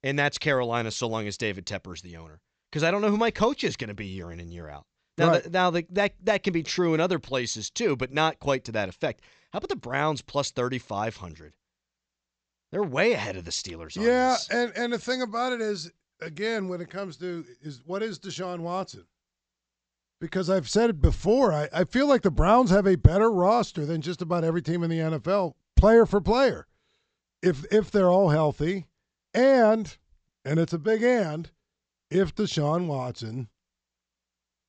and that's Carolina. So long as David Tepper's the owner, because I don't know who my coach is going to be year in and year out. Now, right. the, now the, that that can be true in other places too, but not quite to that effect. How about the Browns plus thirty five hundred? They're way ahead of the Steelers. On yeah, this. and and the thing about it is, again, when it comes to is what is Deshaun Watson? Because I've said it before, I, I feel like the Browns have a better roster than just about every team in the NFL, player for player. If, if they're all healthy. And, and it's a big and, if Deshaun Watson